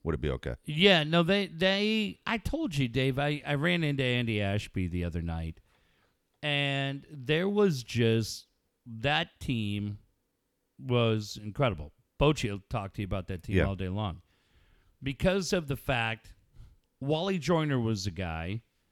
Would it be okay? Yeah, no, they, they I told you, Dave, I, I ran into Andy Ashby the other night, and there was just that team was incredible. Bochy will talked to you about that team yeah. all day long. Because of the fact Wally Joyner was a guy,